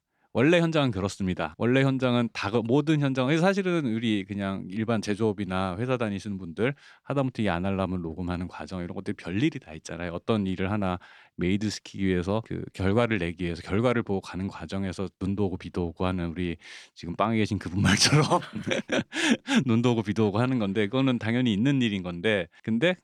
원래 현장은 그렇습니다. 원래 현장은 다, 모든 현장. 사실은 우리 그냥 일반 제조업이나 회사 다니시는 분들 하다못해 이안라람면 녹음하는 과정, 이런 것들이 별일이 다 있잖아요. 어떤 일을 하나 메이드 시키기 위해서 그 결과를 내기 위해서 결과를 보고 가는 과정에서 눈도 오고 비도 오고 하는 우리 지금 빵에 계신 그분 말처럼 눈도 오고 비도 오고 하는 건데, 그거는 당연히 있는 일인 건데, 근데